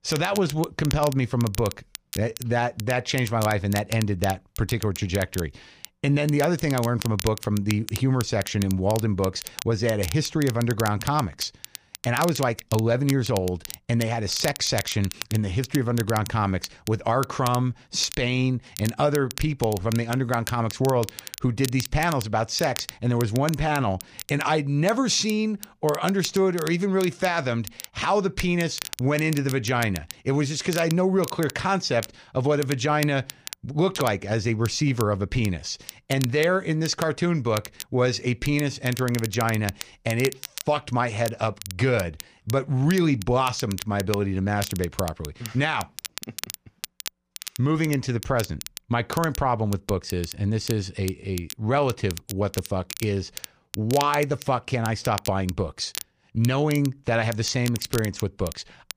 so that was what compelled me from a book that that that changed my life and that ended that particular trajectory and then the other thing i learned from a book from the humor section in walden books was that a history of underground comics and I was like 11 years old, and they had a sex section in the history of underground comics with R. Crumb, Spain, and other people from the underground comics world who did these panels about sex. And there was one panel, and I'd never seen or understood or even really fathomed how the penis went into the vagina. It was just because I had no real clear concept of what a vagina looked like as a receiver of a penis. And there in this cartoon book was a penis entering a vagina and it fucked my head up good, but really blossomed my ability to masturbate properly. now, moving into the present. My current problem with books is and this is a a relative what the fuck is why the fuck can I stop buying books? Knowing that I have the same experience with books,